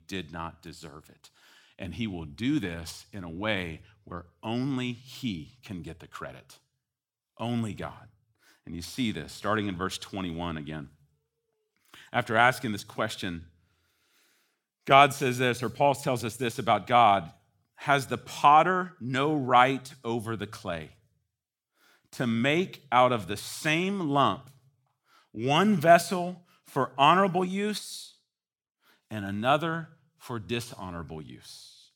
did not deserve it. And he will do this in a way where only he can get the credit. Only God. And you see this starting in verse 21 again. After asking this question, God says this, or Paul tells us this about God. Has the potter no right over the clay to make out of the same lump one vessel for honorable use and another for dishonorable use?